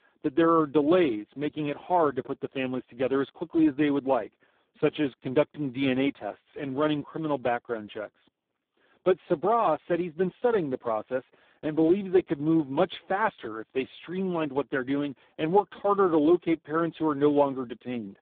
that there are delays making it hard to put the families together as quickly as they would like such as conducting dna tests and running criminal background checks but sabra said he's been studying the process and believes they could move much faster if they streamlined what they're doing and worked harder to locate parents who are no longer detained.